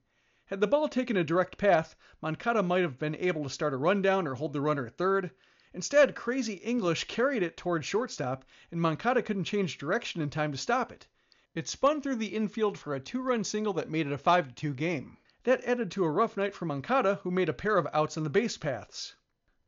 Had the ball taken a direct path, Moncada might have been able to start a rundown or hold the runner at third. Instead, Crazy English carried it toward shortstop, and Moncada couldn't change direction in time to stop it. It spun through the infield for a two run single that made it a 5 2 game. That added to a rough night for Moncada, who made a pair of outs on the base paths.